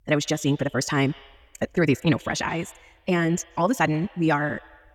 that I was just seeing for the first time through these, you know, fresh eyes. And all of a sudden we are